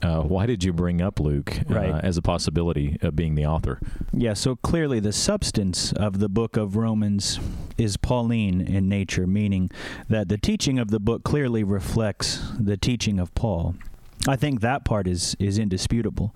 why did you bring up Luke uh, right. as a possibility of being the author? Yeah, so clearly the substance of the book of Romans is Pauline in nature, meaning that the teaching of the book clearly reflects the teaching of Paul. I think that part is, is indisputable.